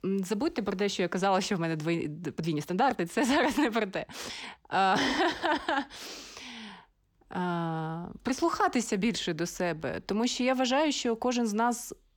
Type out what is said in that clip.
забудьте про те, що я казала, що в мене дв... подвійні стандарти. Це зараз не про те. А... Прислухатися більше до себе, тому що я вважаю, що кожен з нас